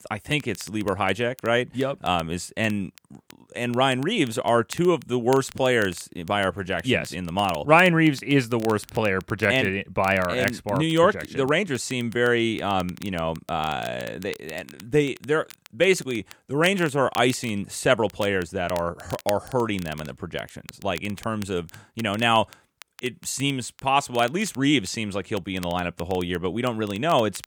I think it's Lieber Hijack, right? Yep. Um is and and Ryan Reeves are two of the worst players by our projections yes. in the model. Ryan Reeves is the worst player projected and, by our export. And X-bar New York projection. the Rangers seem very um, you know, uh they they're basically the Rangers are icing several players that are are hurting them in the projections. Like in terms of, you know, now it seems possible. At least Reeves seems like he'll be in the lineup the whole year, but we don't really know. It's